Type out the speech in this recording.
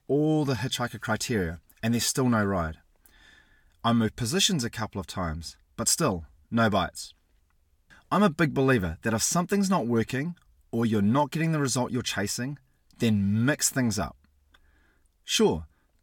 all the hitchhiker criteria, and there's still no ride. I move positions a couple of times, but still, no bites. I'm a big believer that if something's not working, or you're not getting the result you're chasing, then mix things up. Sure,